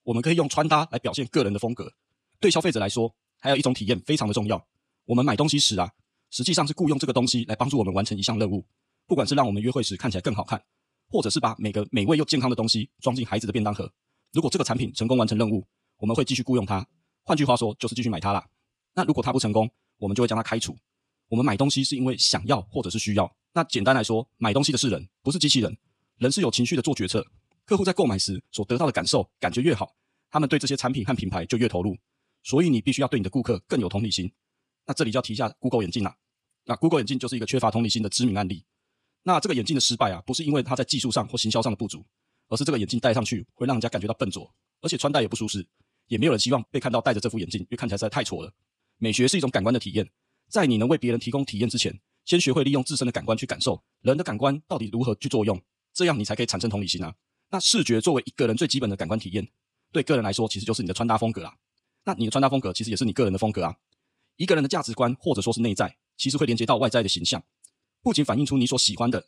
我们可以用穿搭来表现个人的风格。对消费者来说，还有一种体验非常的重要。我们买东西时啊，实际上是雇用这个东西来帮助我们完成一项任务，不管是让我们约会时看起来更好看。或者是把每个美味又健康的东西装进孩子的便当盒。如果这个产品成功完成任务，我们会继续雇佣它。换句话说，就是继续买它啦。那如果它不成功，我们就会将它开除。我们买东西是因为想要或者是需要。那简单来说，买东西的是人，不是机器人。人是有情绪的，做决策。客户在购买时所得到的感受，感觉越好。他们对这些产品和品牌就越投入，所以你必须要对你的顾客更有同理心。那这里就要提一下 Google 眼镜啦、啊，那 Google 眼镜就是一个缺乏同理心的知名案例。那这个眼镜的失败啊，不是因为它在技术上或行销上的不足，而是这个眼镜戴上去会让人家感觉到笨拙，而且穿戴也不舒适，也没有人希望被看到戴着这副眼镜，因为看起来实在太挫了。美学是一种感官的体验，在你能为别人提供体验之前，先学会利用自身的感官去感受人的感官到底如何去作用，这样你才可以产生同理心啊。那视觉作为一个人最基本的感官体验，对个人来说，其实就是你的穿搭风格啦。那你的穿搭风格其实也是你个人的风格啊。一个人的价值观或者说是内在，其实会连接到外在的形象。不仅反映出你所喜欢的